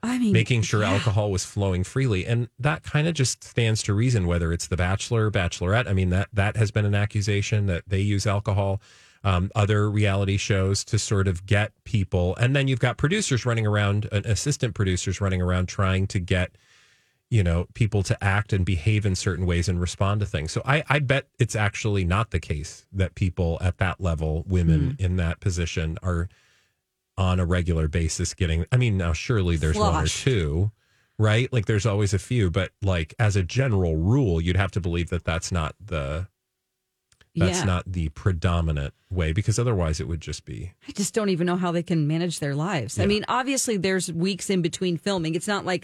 I mean making sure yeah. alcohol was flowing freely. And that kind of just stands to reason whether it's The Bachelor Bachelorette. I mean that that has been an accusation that they use alcohol. Um, other reality shows to sort of get people and then you've got producers running around and assistant producers running around trying to get you know people to act and behave in certain ways and respond to things so i i bet it's actually not the case that people at that level women mm. in that position are on a regular basis getting i mean now surely there's Flush. one or two right like there's always a few but like as a general rule you'd have to believe that that's not the that's yeah. not the predominant way because otherwise it would just be. I just don't even know how they can manage their lives. Yeah. I mean, obviously, there's weeks in between filming. It's not